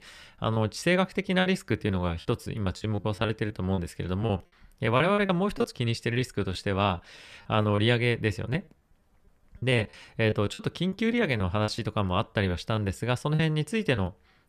あの地政学的なリスクっていうのが一つ今注目をされていると思うんですけれども、我々がもう一つ気にしているリスクとしては、あの、利上げですよね。で、えっと、ちょっと緊急利上げの話とかもあったりはしたんですが、その辺についての